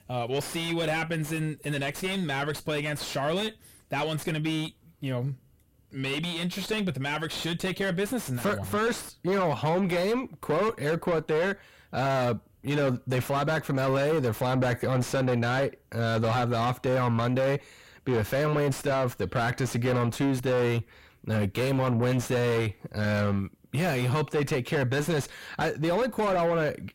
Uh, we'll see what happens in in the next game. Mavericks play against Charlotte. That one's going to be, you know, maybe interesting. But the Mavericks should take care of business in that first, one first. You know, home game, quote air quote there. Uh, You know, they fly back from LA. They're flying back on Sunday night. Uh, they'll have the off day on Monday, be with family and stuff. They practice again on Tuesday. Uh, game on Wednesday. Um yeah, you hope they take care of business. I, the only quote I want to